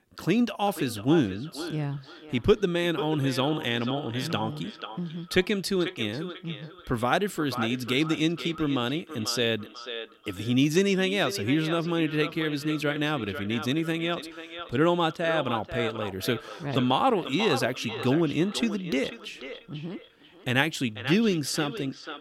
cleaned off his wounds. Yeah, he put the man on his own animal, on his mm-hmm. donkey, mm-hmm. took him to an inn, mm-hmm. provided for his needs, gave the innkeeper money, and said, "If he needs anything else, so here's enough money to take care of his needs right now. But if he needs anything else, put it on my tab and I'll pay it later." So right. the model is actually going into the ditch mm-hmm. and actually doing something.